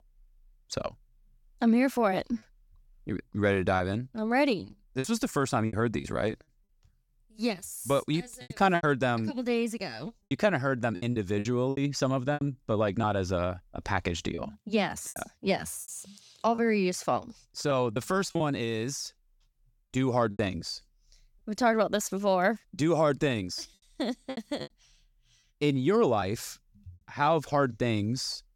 So I'm here for it. You ready to dive in? I'm ready. This was the first time you heard these, right? Yes. But you, you kind of heard them. A couple days ago. You kind of heard them individually, some of them, but like not as a, a package deal. Yes. Yeah. Yes. All very useful. So the first one is do hard things. We've talked about this before. Do hard things. In your life, how have hard things